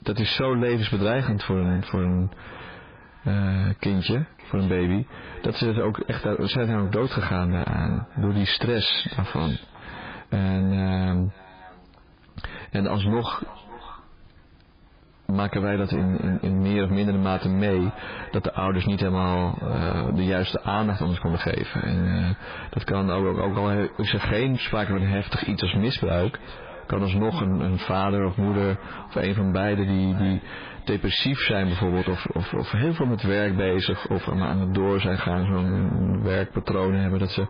dat is zo levensbedreigend voor een, voor een uh, kindje, voor een baby. Dat ze dus ook echt daar dood gegaan daaraan, door die stress daarvan. En, uh, en alsnog maken wij dat in, in, in meer of mindere mate mee, dat de ouders niet helemaal uh, de juiste aandacht anders konden geven. En uh, dat kan ook, ook, ook al, hef, ik zeg geen sprake van heftig iets als misbruik. Ik kan alsnog een, een vader of moeder, of een van beiden, die, die depressief zijn, bijvoorbeeld, of, of, of heel veel met werk bezig, of aan het door zijn gaan. Zo'n werkpatroon hebben dat ze